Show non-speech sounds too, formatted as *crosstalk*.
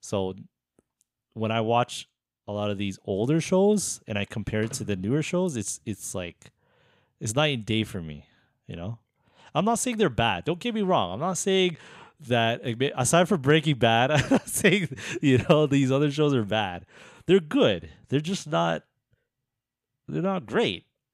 So when I watch a lot of these older shows and I compare it to the newer shows, it's it's like it's night and day for me. You know? I'm not saying they're bad. Don't get me wrong. I'm not saying that aside from breaking bad i *laughs* saying you know these other shows are bad they're good they're just not they're not great